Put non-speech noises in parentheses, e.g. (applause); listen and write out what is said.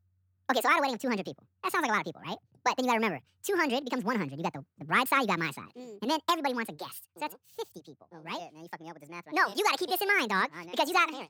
okay, so I had a wedding of 200 people. That sounds like a lot of people, right? But then you got to remember, 200 becomes 100. You got the the bride's side you got my side mm. and then everybody wants a guest so that's 50 people oh, right shit, man you fucked me up with this math right no here. you got to keep this in mind dog (laughs) I know. because you got